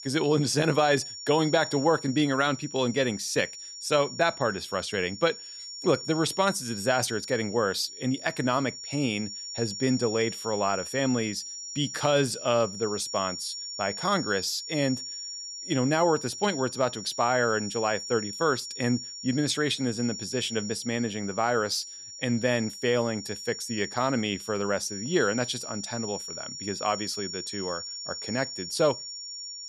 it will incentivize going back to work and being around people and getting sick. So that part is frustrating. But look, the response is a disaster. It's getting worse. And the economic pain has been delayed for a lot of families because of the response by Congress. And you know, now we're at this point where it's about to expire on July 31st and the administration is in the position of mismanaging the virus and then failing to fix the economy for the rest of the year. And that's just untenable for them because obviously the two are are connected. So,